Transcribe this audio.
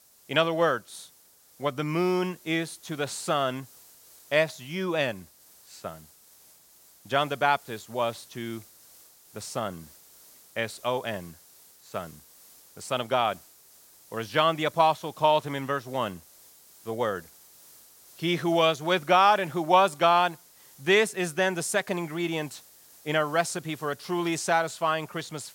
In other words, what the moon is to the sun, S U N, sun, John the Baptist was to the sun, S O N, son, sun, the son of God, or as John the apostle called him in verse 1, the word. He who was with God and who was God. This is then the second ingredient in a recipe for a truly satisfying Christmas